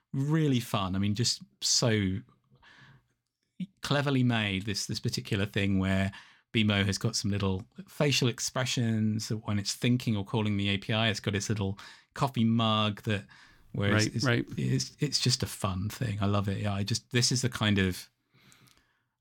really fun. I mean, just so. Cleverly made this this particular thing where Bimo has got some little facial expressions that when it's thinking or calling the API, it's got this little coffee mug that. where right, it's, it's, right. It's, it's just a fun thing. I love it. Yeah, I just this is the kind of